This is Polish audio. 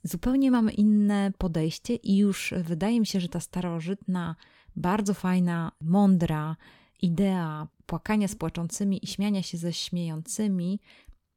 zupełnie mamy inne podejście i już wydaje mi się, że ta starożytna bardzo fajna, mądra idea płakania z płaczącymi i śmiania się ze śmiejącymi